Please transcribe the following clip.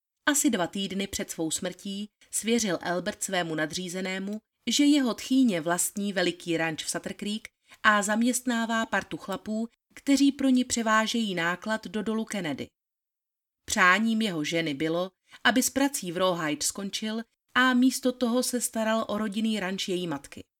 Asi dva týdny před svou smrtí svěřil Albert svému nadřízenému, že jeho tchýně vlastní veliký ranč v Sutter Creek a zaměstnává partu chlapů, kteří pro ní převážejí náklad do dolu Kennedy. Přáním jeho ženy bylo, aby s prací v Rawhide skončil a místo toho se staral o rodinný ranč její matky.